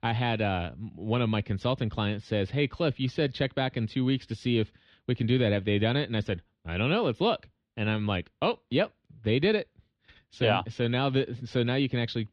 I had uh, one of my consulting clients says, "Hey Cliff, you said check back in two weeks to see if we can do that. Have they done it?" And I said, "I don't know. Let's look." And I'm like, "Oh, yep, they did it." So, yeah. so now the, so now you can actually